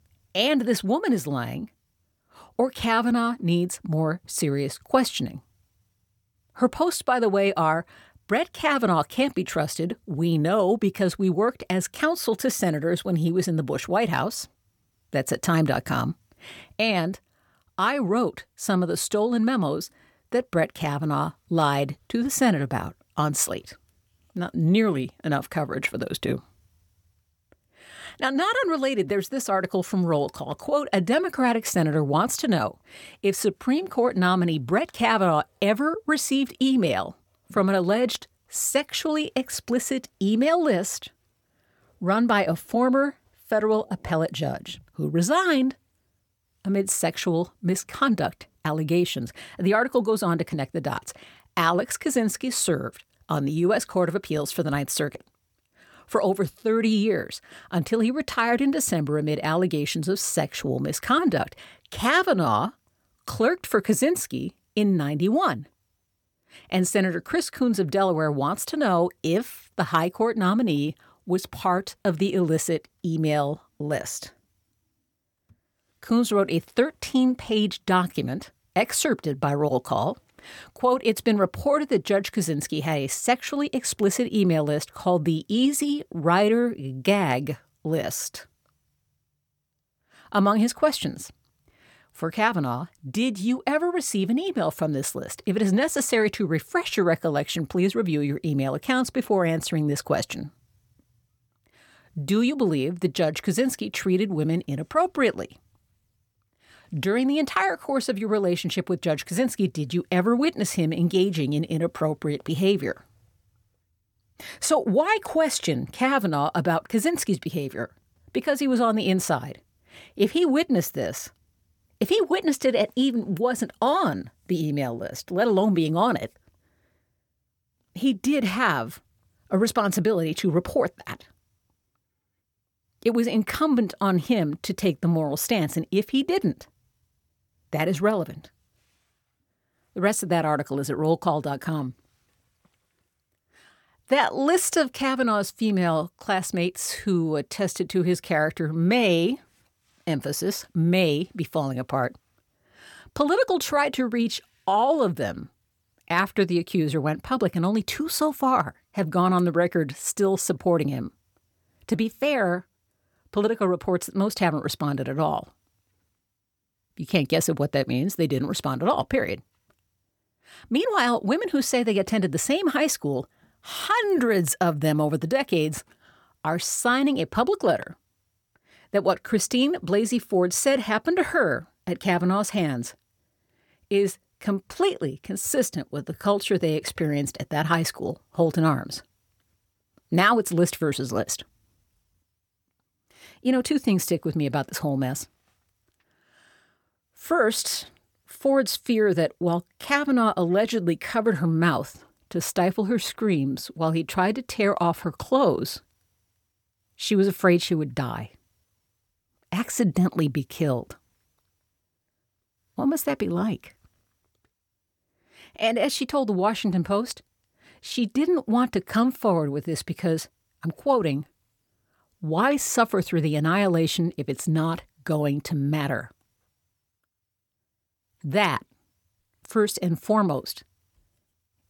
and this woman is lying, or Kavanaugh needs more serious questioning. Her posts, by the way, are Brett Kavanaugh can't be trusted, we know, because we worked as counsel to senators when he was in the Bush White House, that's at time.com, and I wrote some of the stolen memos that Brett Kavanaugh lied to the Senate about on slate not nearly enough coverage for those two Now not unrelated there's this article from Roll Call quote a democratic senator wants to know if supreme court nominee Brett Kavanaugh ever received email from an alleged sexually explicit email list run by a former federal appellate judge who resigned amid sexual misconduct Allegations. The article goes on to connect the dots. Alex Kaczynski served on the U.S. Court of Appeals for the Ninth Circuit for over 30 years until he retired in December amid allegations of sexual misconduct. Kavanaugh clerked for Kaczynski in 91. And Senator Chris Coons of Delaware wants to know if the High Court nominee was part of the illicit email list. Coons wrote a 13 page document, excerpted by roll call. Quote It's been reported that Judge Kaczynski had a sexually explicit email list called the Easy Rider Gag List. Among his questions, for Kavanaugh, did you ever receive an email from this list? If it is necessary to refresh your recollection, please review your email accounts before answering this question. Do you believe that Judge Kaczynski treated women inappropriately? During the entire course of your relationship with Judge Kaczynski, did you ever witness him engaging in inappropriate behavior? So, why question Kavanaugh about Kaczynski's behavior? Because he was on the inside. If he witnessed this, if he witnessed it and even wasn't on the email list, let alone being on it, he did have a responsibility to report that. It was incumbent on him to take the moral stance, and if he didn't, that is relevant. The rest of that article is at rollcall.com. That list of Kavanaugh's female classmates who attested to his character may, emphasis, may be falling apart. Political tried to reach all of them after the accuser went public, and only two so far have gone on the record still supporting him. To be fair, Political reports that most haven't responded at all. You can't guess at what that means. They didn't respond at all, period. Meanwhile, women who say they attended the same high school, hundreds of them over the decades, are signing a public letter that what Christine Blasey Ford said happened to her at Kavanaugh's hands is completely consistent with the culture they experienced at that high school, Holton Arms. Now it's list versus list. You know, two things stick with me about this whole mess. First, Ford's fear that while Kavanaugh allegedly covered her mouth to stifle her screams while he tried to tear off her clothes, she was afraid she would die, accidentally be killed. What must that be like? And as she told the Washington Post, she didn't want to come forward with this because, I'm quoting, why suffer through the annihilation if it's not going to matter? That, first and foremost,